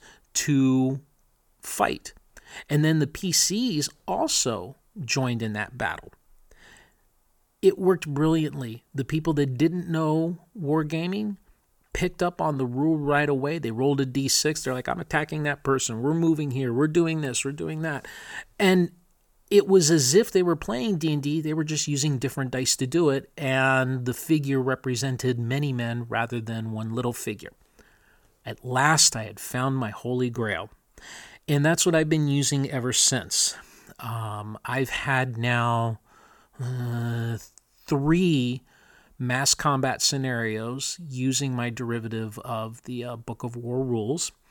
to fight and then the pcs also joined in that battle it worked brilliantly. the people that didn't know wargaming picked up on the rule right away. they rolled a d6. they're like, i'm attacking that person. we're moving here. we're doing this. we're doing that. and it was as if they were playing d&d. they were just using different dice to do it. and the figure represented many men rather than one little figure. at last, i had found my holy grail. and that's what i've been using ever since. Um, i've had now. Uh, Three mass combat scenarios using my derivative of the uh, Book of War rules.